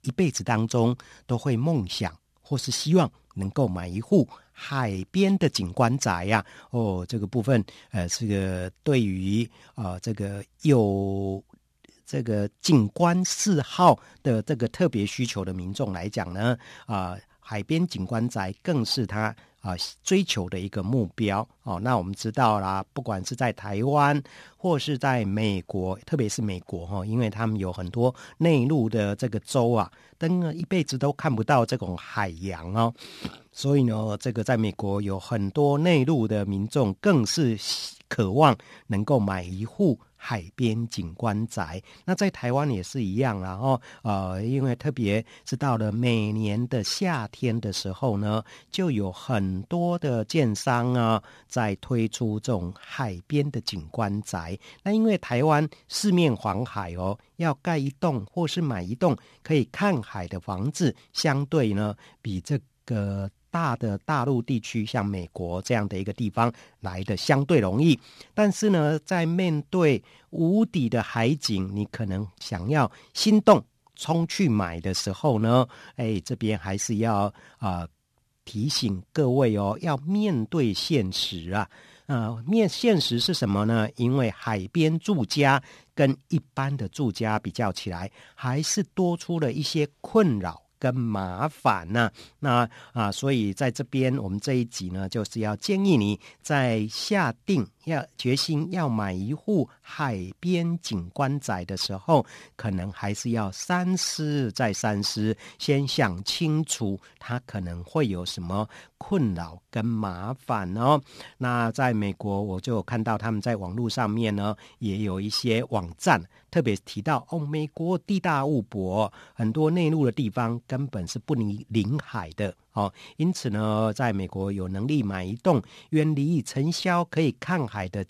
一辈子当中都会梦想或是希望能够买一户海边的景观宅呀、啊。哦，这个部分，呃，这个对于啊、呃、这个有这个景观嗜好的这个特别需求的民众来讲呢，啊、呃，海边景观宅更是它。啊，追求的一个目标哦。那我们知道啦，不管是在台湾或是在美国，特别是美国哈、哦，因为他们有很多内陆的这个州啊，登了一辈子都看不到这种海洋哦。所以呢，这个在美国有很多内陆的民众更是渴望能够买一户海边景观宅。那在台湾也是一样啦后、哦、呃，因为特别是到了每年的夏天的时候呢，就有很很多的建商啊，在推出这种海边的景观宅。那因为台湾四面环海哦，要盖一栋或是买一栋可以看海的房子，相对呢，比这个大的大陆地区，像美国这样的一个地方来的相对容易。但是呢，在面对无底的海景，你可能想要心动冲去买的时候呢，哎，这边还是要啊。呃提醒各位哦，要面对现实啊！呃，面现实是什么呢？因为海边住家跟一般的住家比较起来，还是多出了一些困扰。跟麻烦呢、啊？那啊，所以在这边，我们这一集呢，就是要建议你在下定要决心要买一户海边景观仔的时候，可能还是要三思再三思，先想清楚他可能会有什么困扰跟麻烦哦。那在美国，我就有看到他们在网络上面呢，也有一些网站特别提到，哦，美国地大物博，很多内陆的地方。根本是不离临海的哦，因此呢，在美国有能力买一栋远离承嚣、可以看海的